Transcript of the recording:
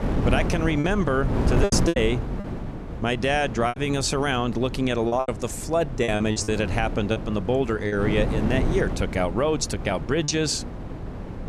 but I can remember to this day my dad driving us around looking at a lot of the flood damage that had happened up in the Boulder area in that year. Took out roads, took out bridges,